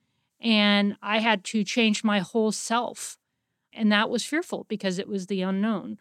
And I had to change my whole self. And that was fearful because it was the unknown.